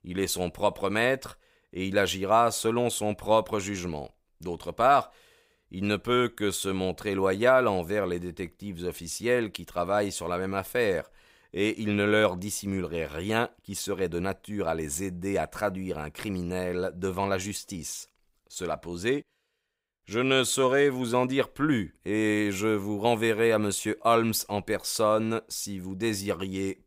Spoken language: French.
Il est son propre maître et il agira selon son propre jugement. D'autre part, il ne peut que se montrer loyal envers les détectives officiels qui travaillent sur la même affaire et il ne leur dissimulerait rien qui serait de nature à les aider à traduire un criminel devant la justice. Cela posé, je ne saurais vous en dire plus, et je vous renverrai à M. Holmes en personne si vous désiriez